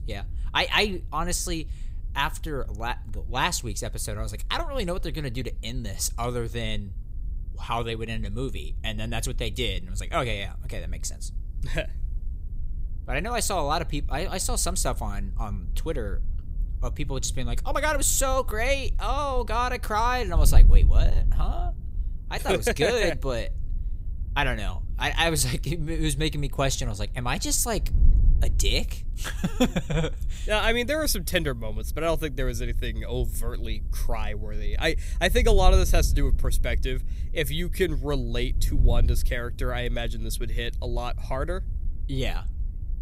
yeah i, I honestly after la- last week's episode i was like i don't really know what they're going to do to end this other than how they would end a movie and then that's what they did and i was like okay yeah okay that makes sense but i know i saw a lot of people I-, I saw some stuff on-, on twitter of people just being like oh my god it was so great oh god i cried and i was like wait what huh i thought it was good but i don't know i, I was like it-, it was making me question i was like am i just like a dick yeah, i mean there were some tender moments but i don't think there was anything overtly cry worthy I-, I think a lot of this has to do with perspective if you can relate to wanda's character i imagine this would hit a lot harder yeah